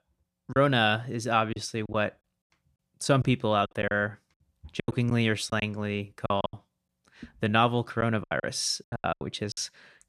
Rona is obviously what some people out there, Jokingly or slangly, call the novel coronavirus, uh, which has